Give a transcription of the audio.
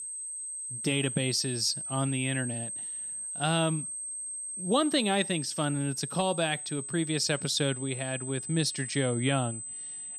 databases on the internet. Um, one thing I think is fun, and it's a callback to a previous episode we had with Mr. Joe Young.